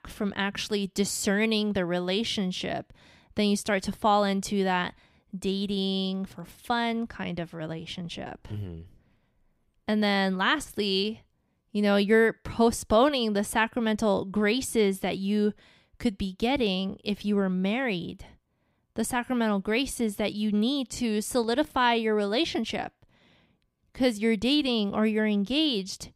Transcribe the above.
from actually discerning the relationship. Then you start to fall into that dating for fun kind of relationship. Mm-hmm. And then, lastly, you know, you're postponing the sacramental graces that you could be getting if you were married, the sacramental graces that you need to solidify your relationship because you're dating or you're engaged.